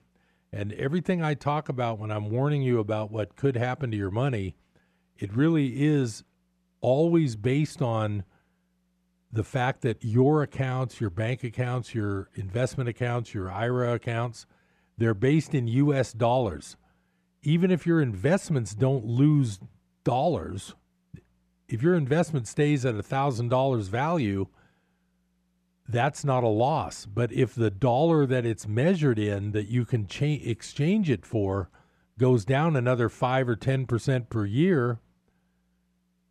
And everything I talk about when I'm warning you about what could happen to your money, it really is always based on the fact that your accounts, your bank accounts, your investment accounts, your IRA accounts, they're based in US dollars. Even if your investments don't lose dollars if your investment stays at a thousand dollars value that's not a loss but if the dollar that it's measured in that you can cha- exchange it for goes down another five or ten percent per year